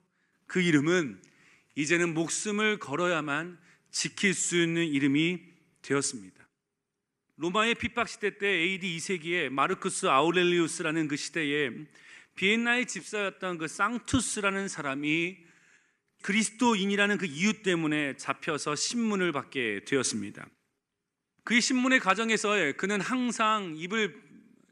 그 이름은 이제는 목숨을 걸어야만 지킬 수 있는 이름이 되었습니다. 로마의 핍박 시대 때, A.D. 2세기에 마르쿠스 아우렐리우스라는 그 시대에 비엔나의 집사였던 그 쌍투스라는 사람이 그리스도인이라는 그 이유 때문에 잡혀서 신문을 받게 되었습니다. 그 신문의 과정에서 그는 항상 입을